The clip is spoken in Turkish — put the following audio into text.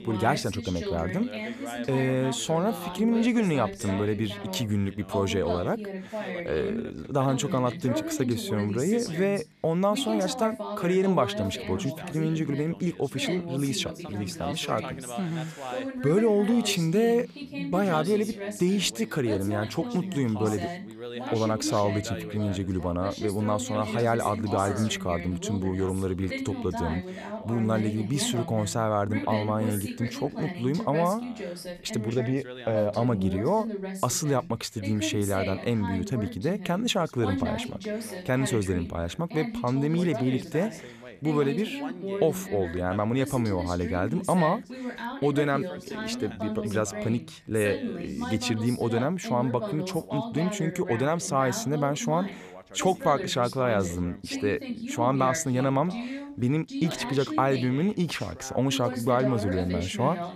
böyle gerçekten çok emek verdim. Ee, sonra fikrimin ince gününü yaptım böyle bir iki günlük bir proje olarak. Ee, daha önce çok anlattığım için kısa geçiyorum burayı ve ondan sonra gerçekten kariyerim başlamış gibi oldu. Çünkü fikrimin ince günü benim ilk official release şarkı, release'lenmiş şarkım. Hı hı. Böyle olduğu için de bayağı böyle bir, bir değişti kariyerim. Yani çok mutluyum böyle bir Olanak sağladığı için fikrimi ince gülü bana ve bundan sonra Hayal adlı bir albüm çıkardım. Bütün bu yorumları birlikte topladım. Bunlarla ilgili bir sürü konser verdim. Almanya'ya gittim. Çok mutluyum ama işte burada bir ama giriyor. Asıl yapmak istediğim şeylerden en büyüğü tabii ki de kendi şarkılarımı paylaşmak. Kendi sözlerimi paylaşmak ve pandemiyle birlikte bu böyle bir of oldu. Yani ben bunu yapamıyor o hale geldim ama o dönem işte bir, biraz panikle geçirdiğim o dönem şu an bakın çok mutluyum çünkü o dönem sayesinde ben şu an çok farklı şarkılar yazdım. İşte şu an ben aslında yanamam. Benim ilk çıkacak albümümün ilk şarkısı. Onun şarkılık bir albüm ben şu an.